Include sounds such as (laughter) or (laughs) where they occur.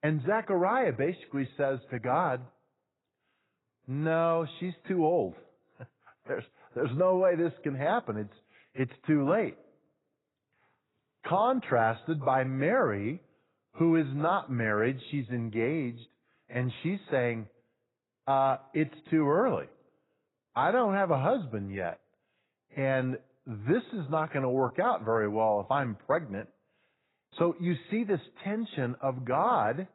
And Zechariah basically says to God, No, she's too old. (laughs) there's, there's no way this can happen. It's, it's too late. Contrasted by Mary. Who is not married, she's engaged, and she's saying, uh, It's too early. I don't have a husband yet. And this is not gonna work out very well if I'm pregnant. So you see this tension of God